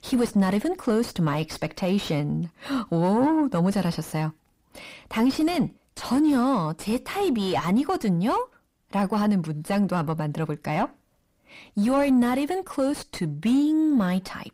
He was not even close to my expectation. 오, 너무 잘하셨어요. 당신은 전혀 제 타입이 아니거든요? 라고 하는 문장도 한번 만들어 볼까요? You are not even close to being my